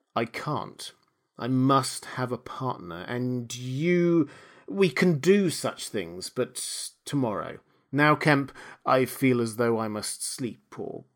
I can't. I must have a partner, and you... We can do such things, but tomorrow. Now, Kemp, I feel as though I must sleep or